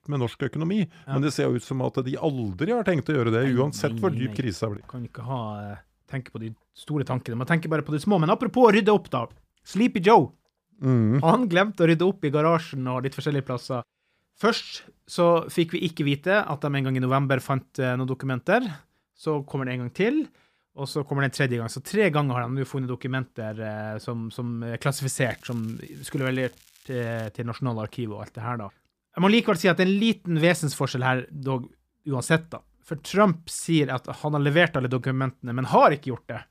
med norsk økonomi. Ja. Men det ser jo ut som at de aldri har tenkt å gjøre det, uansett hvor nei, nei, nei. dyp krisa blir. Kan ikke ha, tenke på de store tankene, Man tenker bare på de små. Men apropos å rydde opp, da. Sleepy Joe, mm. han glemte å rydde opp i garasjen og litt forskjellige plasser. Først så fikk vi ikke vite at de en gang i november fant noen dokumenter. Så kommer det en gang til, og så kommer det en tredje gang. Så tre ganger har de funnet dokumenter som, som er klassifisert, som skulle velget til, til Nasjonalt arkiv og alt det her, da. Jeg må likevel si at det er en liten vesensforskjell her, dog uansett, da. For Trump sier at han har levert alle dokumentene, men har ikke gjort det.